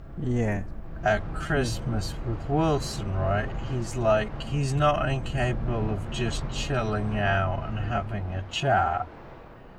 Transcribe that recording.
yeah. at christmas with wilson right he's like he's not incapable of just chilling out and having a chat